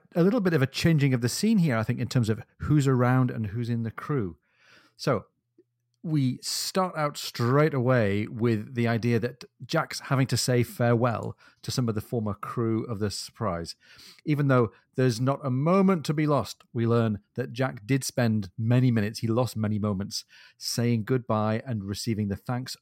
a little bit of a changing of the scene here. I think in terms of who's around and who's in the crew. So. We start out straight away with the idea that Jack's having to say farewell to some of the former crew of the surprise. Even though there's not a moment to be lost, we learn that Jack did spend many minutes, he lost many moments, saying goodbye and receiving the thanks